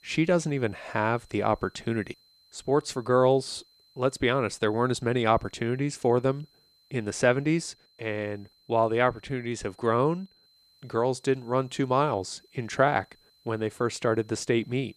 she doesn't even have the opportunity. Sports for girls, let's be honest, there weren't as many opportunities for them in the 70s. And while the opportunities have grown, girls didn't run two miles in track when they first started the state meet.